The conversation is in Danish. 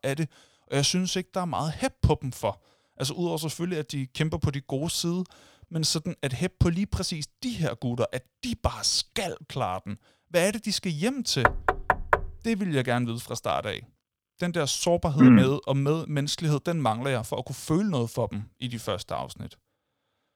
af det. Og jeg synes ikke, der er meget hæb på dem for. Altså udover selvfølgelig, at de kæmper på de gode side, men sådan at hæb på lige præcis de her gutter, at de bare skal klare den. Hvad er det, de skal hjem til? Det vil jeg gerne vide fra start af. Den der sårbarhed med mm. og med menneskelighed, den mangler jeg for at kunne føle noget for dem i de første afsnit.